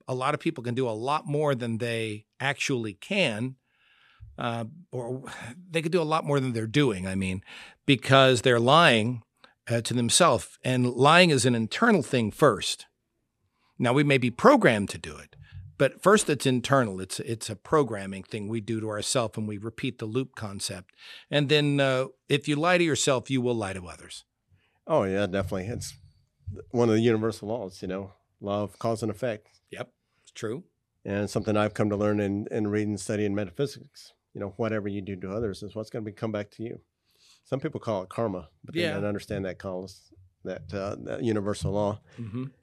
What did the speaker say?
a lot of people can do a lot more than they actually can, uh, or they could do a lot more than they're doing, I mean, because they're lying uh, to themselves. And lying is an internal thing first. Now, we may be programmed to do it. But first, it's internal. It's it's a programming thing we do to ourselves, and we repeat the loop concept. And then, uh, if you lie to yourself, you will lie to others. Oh yeah, definitely. It's one of the universal laws, you know, love, cause and effect. Yep, it's true. And it's something I've come to learn in, in reading, study, in metaphysics, you know, whatever you do to others is what's going to be come back to you. Some people call it karma, but they don't yeah. understand that cause that uh, that universal law.